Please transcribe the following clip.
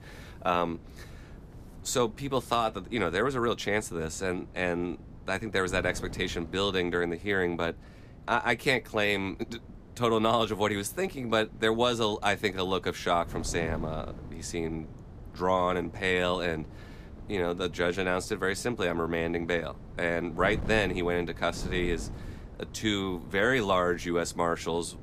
Um, so people thought that you know there was a real chance of this, and and I think there was that expectation building during the hearing. But I, I can't claim total knowledge of what he was thinking. But there was a, I think, a look of shock from Sam. Uh, he seemed drawn and pale, and. You know, the judge announced it very simply I'm remanding bail. And right then he went into custody. His two very large U.S. Marshals